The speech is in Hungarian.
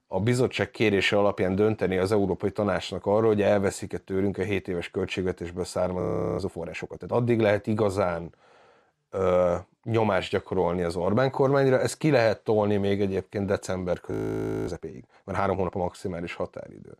a bizottság kérése alapján dönteni az Európai Tanácsnak arról, hogy elveszik-e tőlünk a 7 éves költségvetésből származó forrásokat. Tehát addig lehet igazán nyomást gyakorolni az Orbán kormányra. Ez ki lehet tolni még egyébként december közepéig, mert három hónap a maximális határidő.